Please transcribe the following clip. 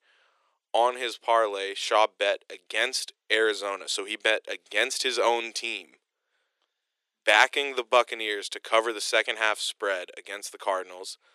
On his parlay, Shaw bet against Arizona. So he bet against his own team, backing the Buccaneers to cover the second half spread against the Cardinals.